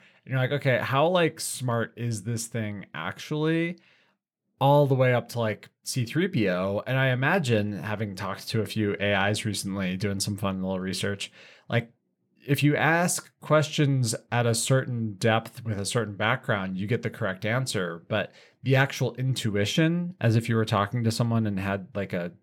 And you're like, okay, how like smart is this thing actually? All the way up to like C3PO. And I imagine, having talked to a few AIs recently doing some fun little research, like if you ask questions at a certain depth with a certain background you get the correct answer but the actual intuition as if you were talking to someone and had like a,